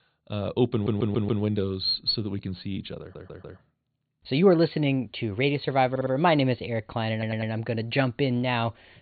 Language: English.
open windows so that we can see each other. So you are listening to Radio Survivor. My name is Eric Klein, and I'm going to jump in now